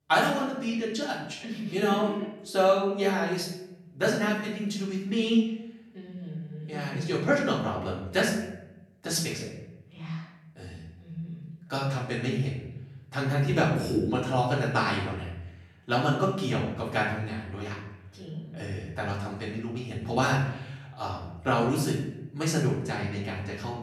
i don't want to be the judge you know so yeah it doesn't have anything to do with me Yeah it's your personal problem just just fix it ก็ทำเป็นไม่เห็นทั้งทั้งที่แบบโอ้โหมันทะเลาะกันจะตายอยู่แล้วนะแล้วมันก็เกี่ยวกับการทำงานด้วยอะแต่เราทำเป็นไม่รู้ไม่เห็นเพราะว่าเรารู้สึกไม่สะดวกใจในการจะเข้า